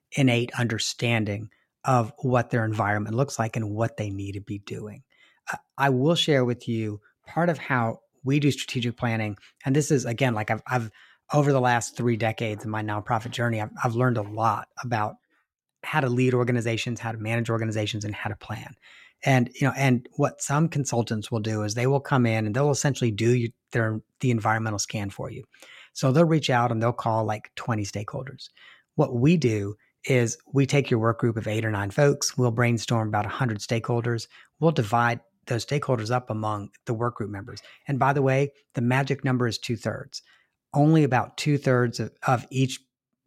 innate understanding of what their environment looks like and what they need to be doing. Uh, I will share with you part of how we do strategic planning. And this is, again, like I've, I've over the last three decades of my nonprofit journey I've, I've learned a lot about how to lead organizations how to manage organizations and how to plan and you know and what some consultants will do is they will come in and they'll essentially do your, their the environmental scan for you so they'll reach out and they'll call like 20 stakeholders what we do is we take your work group of eight or nine folks we'll brainstorm about 100 stakeholders we'll divide those stakeholders up among the work group members and by the way the magic number is two-thirds only about two-thirds of, of each